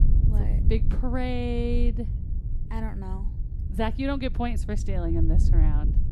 It's a big parade I don't know. Zach you don't get points for stealing in this round